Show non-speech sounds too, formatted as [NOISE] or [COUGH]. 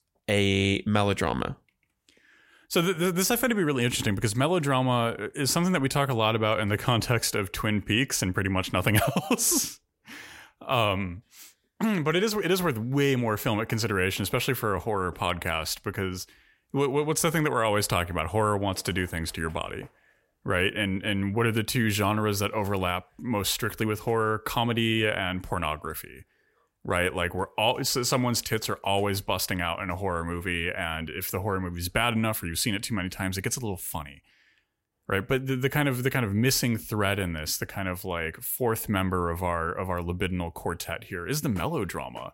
a melodrama? So the, the, this I find to be really interesting because melodrama is something that we talk a lot about in the context of Twin Peaks and pretty much nothing else. [LAUGHS] um, but it is it is worth way more filmic consideration, especially for a horror podcast, because w- w- what's the thing that we're always talking about? Horror wants to do things to your body, right? And and what are the two genres that overlap most strictly with horror? Comedy and pornography. Right. Like we're all, so someone's tits are always busting out in a horror movie. And if the horror movie is bad enough or you've seen it too many times, it gets a little funny. Right. But the, the kind of, the kind of missing thread in this, the kind of like fourth member of our, of our libidinal quartet here is the melodrama.